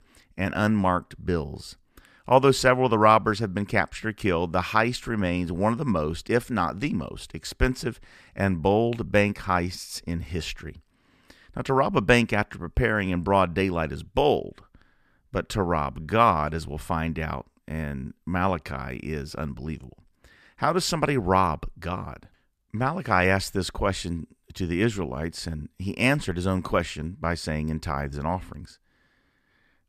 and unmarked bills. Although several of the robbers have been captured or killed, the heist remains one of the most, if not the most, expensive and bold bank heists in history. Now, to rob a bank after preparing in broad daylight is bold, but to rob God, as we'll find out and malachi is unbelievable how does somebody rob god malachi asked this question to the israelites and he answered his own question by saying in tithes and offerings.